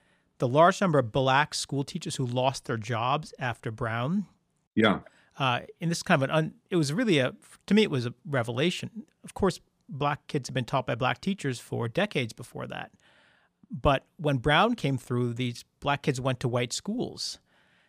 the large number of black school teachers who lost their jobs after Brown. Yeah. In uh, this kind of an, un, it was really a, to me, it was a revelation. Of course, black kids have been taught by black teachers for decades before that, but when Brown came through, these black kids went to white schools.